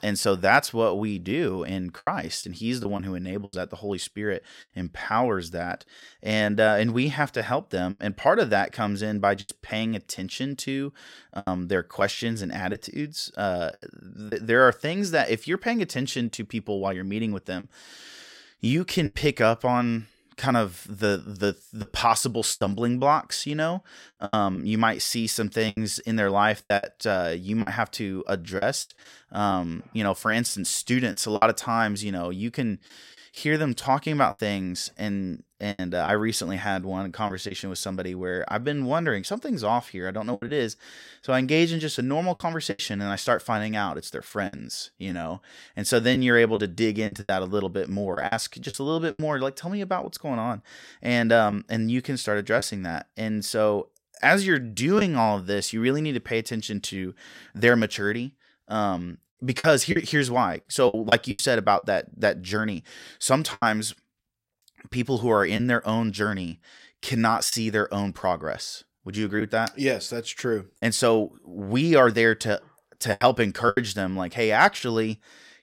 and so that's what we do in Christ, and He's the one who enables that. The Holy Spirit empowers that, and uh, and we have to help them. And part of that comes in by just paying attention to um, their questions and attitudes. Uh, th- there are things that, if you're paying attention to people while you're meeting with them, you can pick up on kind of the the the possible stumbling blocks you know um, you might see some things in their life that uh, you might have to address um, you know for instance students a lot of times you know you can hear them talking about things and and uh, i recently had one conversation with somebody where i've been wondering something's off here i don't know what it is so i engage in just a normal conversation and i start finding out it's their friends you know and so then you're able to dig into that a little bit more ask just a little bit more like tell me about what's going on and um and you can start addressing that and so as you're doing all of this you really need to pay attention to their maturity um Because here here's why. So, like you said about that that journey, sometimes people who are in their own journey cannot see their own progress. Would you agree with that? Yes, that's true. And so we are there to to help encourage them. Like, hey, actually,